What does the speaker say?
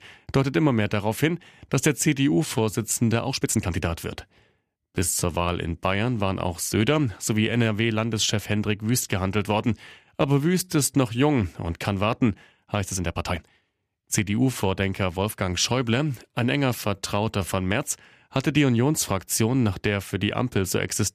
deutet immer mehr darauf hin, dass der CDU-Vorsitzende auch Spitzenkandidat wird. Bis zur Wahl in Bayern waren auch Söder sowie NRW-Landeschef Hendrik Wüst gehandelt worden, aber Wüst ist noch jung und kann warten, heißt es in der Partei. CDU-Vordenker Wolfgang Schäuble, ein enger Vertrauter von Merz, hatte die Unionsfraktion nach der für die Ampel zur so